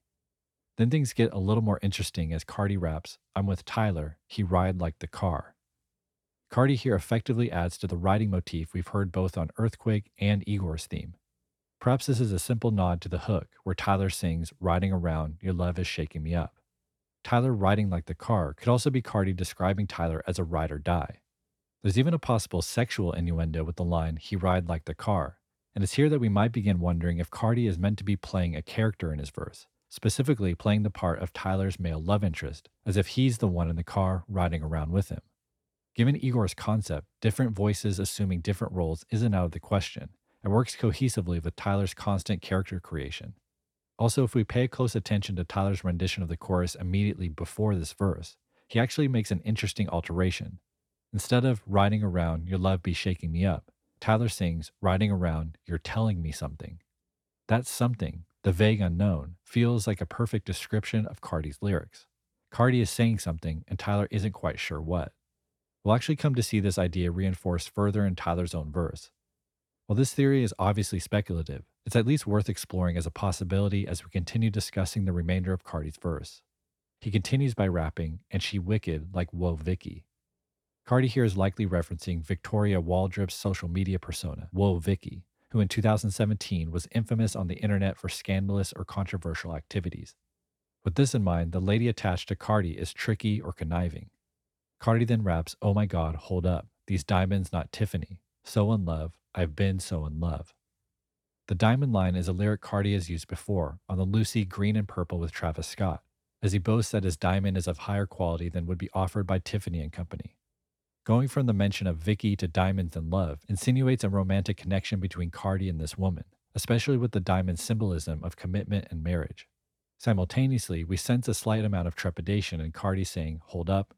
Then things get a little more interesting as Cardi raps, I'm with Tyler, he ride like the car. Cardi here effectively adds to the riding motif we've heard both on Earthquake and Igor's theme. Perhaps this is a simple nod to the hook where Tyler sings, Riding around, your love is shaking me up. Tyler riding like the car could also be Cardi describing Tyler as a ride or die. There's even a possible sexual innuendo with the line, He ride like the car. And it's here that we might begin wondering if Cardi is meant to be playing a character in his verse, specifically playing the part of Tyler's male love interest, as if he's the one in the car riding around with him. Given Igor's concept, different voices assuming different roles isn't out of the question, and works cohesively with Tyler's constant character creation. Also, if we pay close attention to Tyler's rendition of the chorus immediately before this verse, he actually makes an interesting alteration. Instead of riding around, your love be shaking me up. Tyler sings, riding around, you're telling me something. That something, the vague unknown, feels like a perfect description of Cardi's lyrics. Cardi is saying something, and Tyler isn't quite sure what. We'll actually come to see this idea reinforced further in Tyler's own verse. While this theory is obviously speculative, it's at least worth exploring as a possibility as we continue discussing the remainder of Cardi's verse. He continues by rapping, and she wicked, like woe Vicky. Cardi here is likely referencing Victoria Waldrop's social media persona, Whoa Vicky, who in 2017 was infamous on the internet for scandalous or controversial activities. With this in mind, the lady attached to Cardi is tricky or conniving. Cardi then raps, Oh my God, hold up, these diamonds not Tiffany. So in love, I've been so in love. The diamond line is a lyric Cardi has used before on the Lucy Green and Purple with Travis Scott, as he boasts that his diamond is of higher quality than would be offered by Tiffany and Company. Going from the mention of Vicky to diamonds and in love insinuates a romantic connection between Cardi and this woman, especially with the diamond symbolism of commitment and marriage. Simultaneously, we sense a slight amount of trepidation in Cardi saying, Hold up,